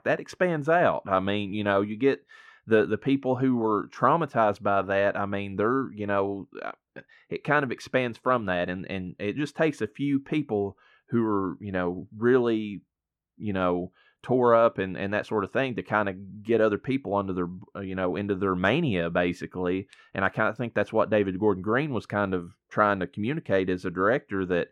that expands out i mean you know you get the, the people who were traumatized by that I mean they're you know it kind of expands from that and and it just takes a few people who are you know really you know tore up and and that sort of thing to kind of get other people under their you know into their mania basically and I kind of think that's what David Gordon Green was kind of trying to communicate as a director that